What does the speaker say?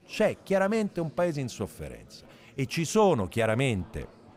C'è chiaramente un paese in sofferenza e ci sono chiaramente,